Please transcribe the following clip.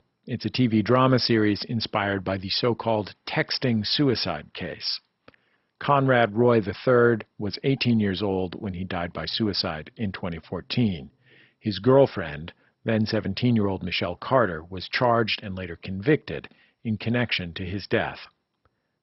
It's a TV drama series inspired by the so called texting suicide case. Conrad Roy III was 18 years old when he died by suicide in 2014. His girlfriend, then 17 year old Michelle Carter, was charged and later convicted in connection to his death.